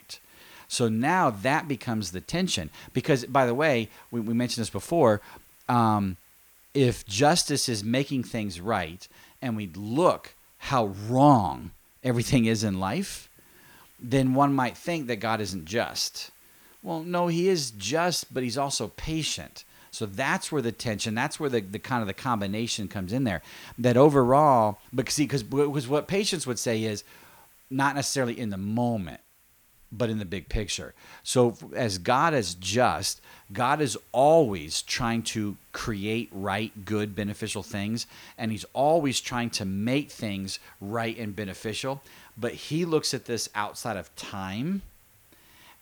So now that becomes the tension. Because, by the way, we, we mentioned this before um, if justice is making things right and we look how wrong everything is in life, then one might think that God isn't just. Well, no, he is just, but he's also patient so that's where the tension that's where the, the kind of the combination comes in there that overall because he, cause was what patients would say is not necessarily in the moment but in the big picture so as god is just god is always trying to create right good beneficial things and he's always trying to make things right and beneficial but he looks at this outside of time